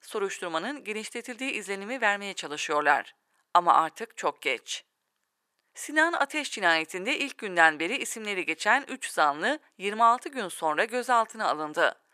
soruşturmanın genişletildiği izlenimi vermeye çalışıyorlar. Ama artık çok geç. Sinan Ateş cinayetinde ilk günden beri isimleri geçen 3 zanlı 26 gün sonra gözaltına alındı.